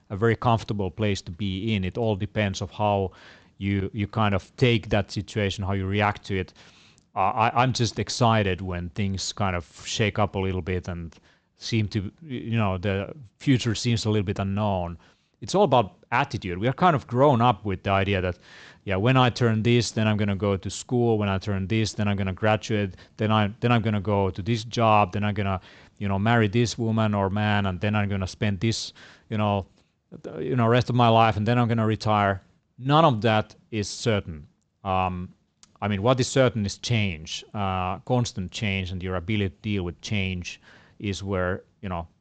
a very comfortable place to be in. It all depends on how you, you kind of take that situation, how you react to it. Uh, I, I'm just excited when things kind of shake up a little bit and seem to, you know, the future seems a little bit unknown. It's all about attitude. We are kind of grown up with the idea that, yeah, when I turn this, then I'm going to go to school. When I turn this, then I'm going to graduate. Then, I, then I'm going to go to this job. Then I'm going to, you know, marry this woman or man. And then I'm going to spend this, you know, th- you know, rest of my life. And then I'm going to retire. None of that is certain. Um, I mean, what is certain is change, uh, constant change. And your ability to deal with change is where, you know,